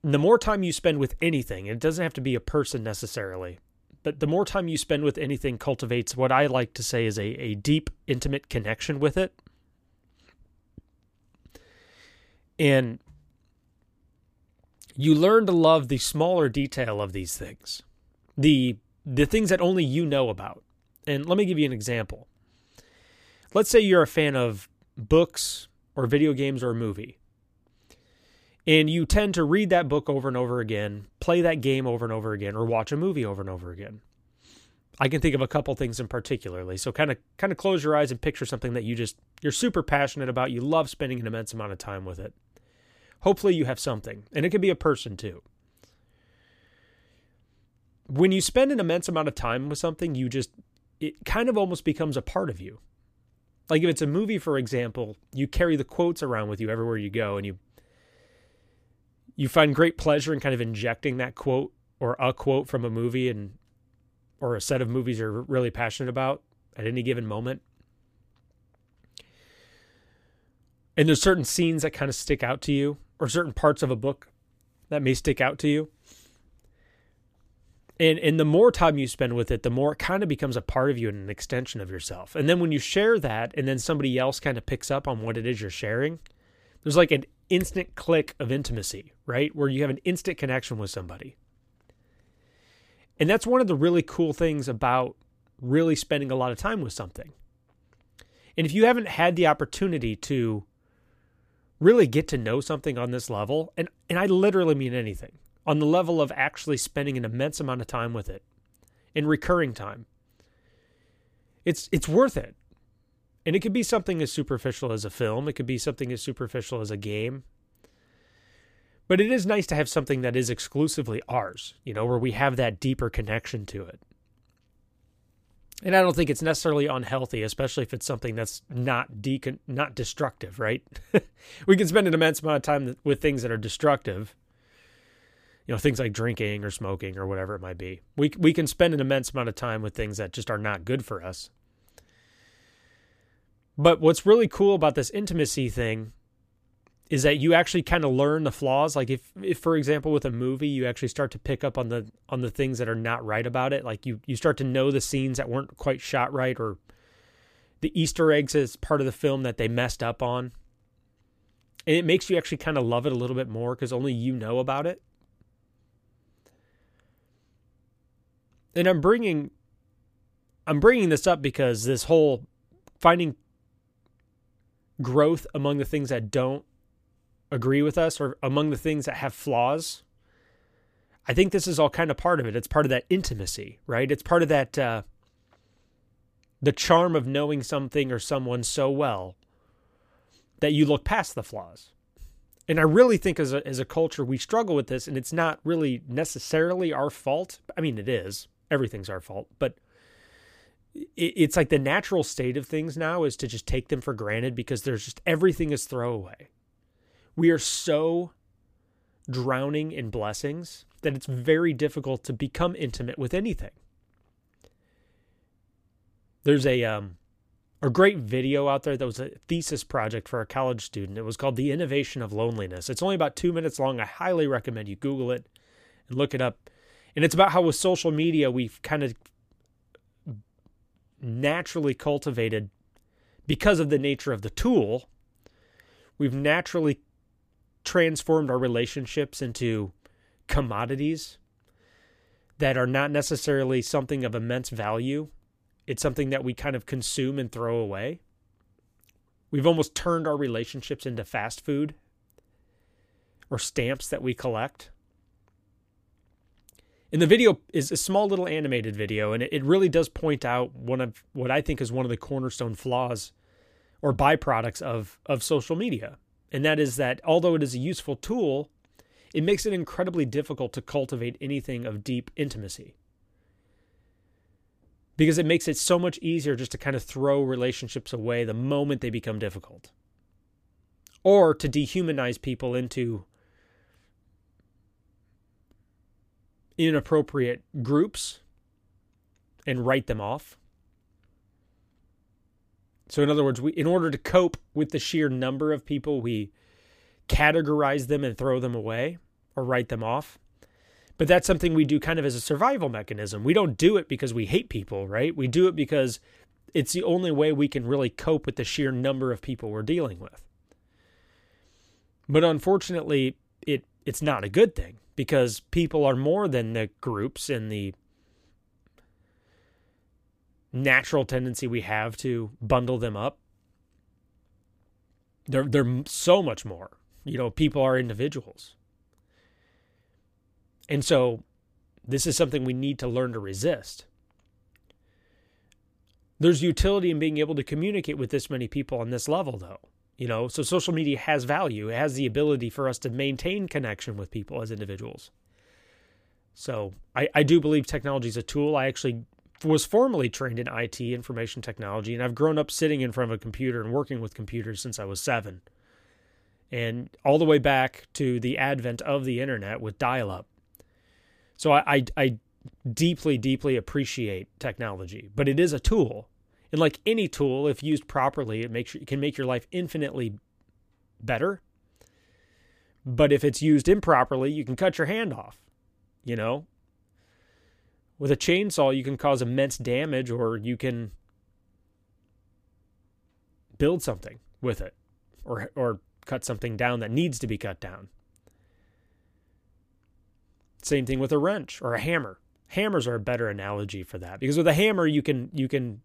the more time you spend with anything, it doesn't have to be a person necessarily, but the more time you spend with anything cultivates what I like to say is a, a deep intimate connection with it. and you learn to love the smaller detail of these things the the things that only you know about and let me give you an example let's say you're a fan of books or video games or a movie and you tend to read that book over and over again play that game over and over again or watch a movie over and over again i can think of a couple things in particularly so kind of kind of close your eyes and picture something that you just you're super passionate about you love spending an immense amount of time with it Hopefully you have something, and it could be a person too. When you spend an immense amount of time with something, you just it kind of almost becomes a part of you. Like if it's a movie, for example, you carry the quotes around with you everywhere you go, and you you find great pleasure in kind of injecting that quote or a quote from a movie and or a set of movies you're really passionate about at any given moment. And there's certain scenes that kind of stick out to you. Or certain parts of a book that may stick out to you. And, and the more time you spend with it, the more it kind of becomes a part of you and an extension of yourself. And then when you share that and then somebody else kind of picks up on what it is you're sharing, there's like an instant click of intimacy, right? Where you have an instant connection with somebody. And that's one of the really cool things about really spending a lot of time with something. And if you haven't had the opportunity to, really get to know something on this level and, and i literally mean anything on the level of actually spending an immense amount of time with it in recurring time it's, it's worth it and it could be something as superficial as a film it could be something as superficial as a game but it is nice to have something that is exclusively ours you know where we have that deeper connection to it and I don't think it's necessarily unhealthy especially if it's something that's not de- con- not destructive, right? we can spend an immense amount of time with things that are destructive. You know, things like drinking or smoking or whatever it might be. we, we can spend an immense amount of time with things that just are not good for us. But what's really cool about this intimacy thing is that you actually kind of learn the flaws like if, if for example with a movie you actually start to pick up on the on the things that are not right about it like you you start to know the scenes that weren't quite shot right or the easter eggs as part of the film that they messed up on and it makes you actually kind of love it a little bit more cuz only you know about it and I'm bringing I'm bringing this up because this whole finding growth among the things that don't Agree with us, or among the things that have flaws. I think this is all kind of part of it. It's part of that intimacy, right? It's part of that uh, the charm of knowing something or someone so well that you look past the flaws. And I really think, as a, as a culture, we struggle with this. And it's not really necessarily our fault. I mean, it is everything's our fault, but it, it's like the natural state of things now is to just take them for granted because there's just everything is throwaway. We are so drowning in blessings that it's very difficult to become intimate with anything. There's a, um, a great video out there that was a thesis project for a college student. It was called The Innovation of Loneliness. It's only about two minutes long. I highly recommend you Google it and look it up. And it's about how, with social media, we've kind of naturally cultivated, because of the nature of the tool, we've naturally cultivated transformed our relationships into commodities that are not necessarily something of immense value. It's something that we kind of consume and throw away. We've almost turned our relationships into fast food or stamps that we collect. And the video is a small little animated video and it really does point out one of what I think is one of the cornerstone flaws or byproducts of of social media. And that is that although it is a useful tool, it makes it incredibly difficult to cultivate anything of deep intimacy. Because it makes it so much easier just to kind of throw relationships away the moment they become difficult, or to dehumanize people into inappropriate groups and write them off. So in other words, we in order to cope with the sheer number of people, we categorize them and throw them away or write them off. But that's something we do kind of as a survival mechanism. We don't do it because we hate people, right? We do it because it's the only way we can really cope with the sheer number of people we're dealing with. But unfortunately, it it's not a good thing because people are more than the groups and the Natural tendency we have to bundle them up. They're, they're so much more. You know, people are individuals. And so this is something we need to learn to resist. There's utility in being able to communicate with this many people on this level, though. You know, so social media has value, it has the ability for us to maintain connection with people as individuals. So I, I do believe technology is a tool. I actually. Was formally trained in IT, information technology, and I've grown up sitting in front of a computer and working with computers since I was seven, and all the way back to the advent of the internet with dial-up. So I I deeply, deeply appreciate technology, but it is a tool, and like any tool, if used properly, it makes you can make your life infinitely better. But if it's used improperly, you can cut your hand off, you know. With a chainsaw, you can cause immense damage, or you can build something with it, or, or cut something down that needs to be cut down. Same thing with a wrench or a hammer. Hammers are a better analogy for that because with a hammer, you can you can